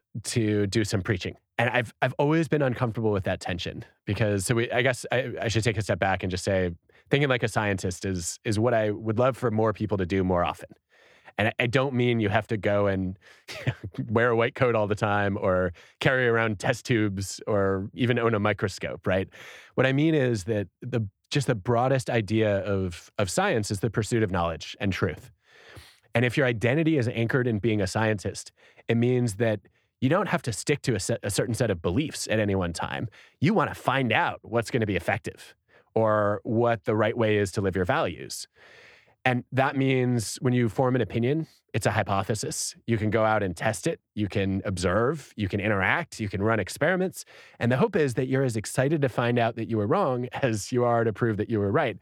to do some preaching and i 've always been uncomfortable with that tension, because so we, I guess I, I should take a step back and just say thinking like a scientist is is what I would love for more people to do more often, and i, I don't mean you have to go and wear a white coat all the time or carry around test tubes or even own a microscope. right What I mean is that the just the broadest idea of, of science is the pursuit of knowledge and truth, and if your identity is anchored in being a scientist, it means that you don't have to stick to a, set, a certain set of beliefs at any one time. You want to find out what's going to be effective or what the right way is to live your values. And that means when you form an opinion, it's a hypothesis. You can go out and test it. You can observe. You can interact. You can run experiments. And the hope is that you're as excited to find out that you were wrong as you are to prove that you were right.